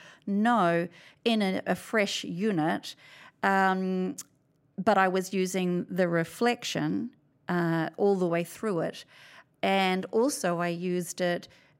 know in a, a fresh unit, um, but I was using the reflection uh, all the way through it. And also, I used it